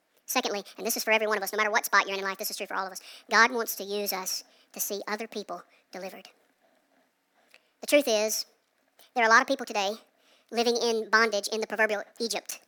Secondly, and this is for every one of us, no matter what spot you're in in life, this is true for all of us. God wants to use us to see other people delivered. The truth is, there are a lot of people today living in bondage in the proverbial Egypt.